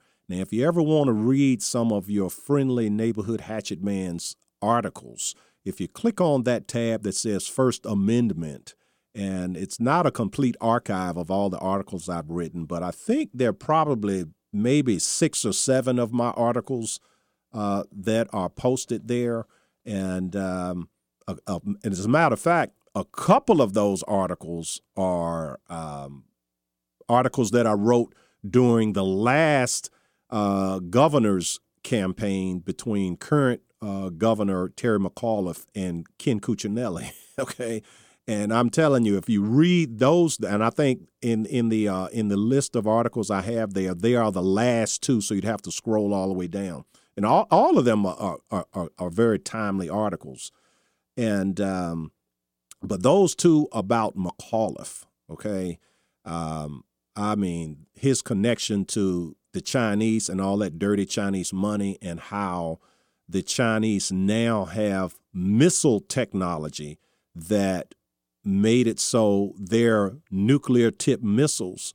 Now, if you ever want to read some of your friendly neighborhood hatchet man's articles. If you click on that tab that says First Amendment, and it's not a complete archive of all the articles I've written, but I think there are probably maybe six or seven of my articles uh, that are posted there. And, um, uh, uh, and as a matter of fact, a couple of those articles are um, articles that I wrote during the last uh, governor's campaign between current. Uh, Governor Terry McAuliffe and Ken Cuccinelli. Okay. And I'm telling you, if you read those and I think in in the uh in the list of articles I have there they are the last two. So you'd have to scroll all the way down. And all all of them are are, are are very timely articles. And um but those two about McAuliffe, okay, um I mean his connection to the Chinese and all that dirty Chinese money and how the chinese now have missile technology that made it so their nuclear tip missiles